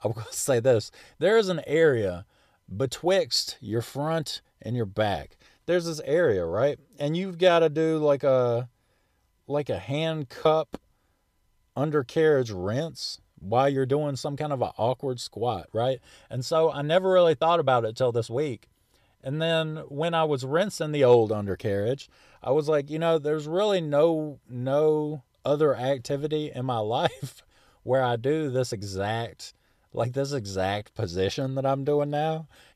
I'm gonna say this there is an area betwixt your front and your back there's this area right and you've got to do like a like a hand cup undercarriage rinse while you're doing some kind of an awkward squat right and so I never really thought about it till this week and then when i was rinsing the old undercarriage i was like you know there's really no no other activity in my life where i do this exact like this exact position that i'm doing now